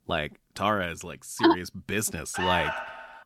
Like Tara is like serious uh-huh. business, like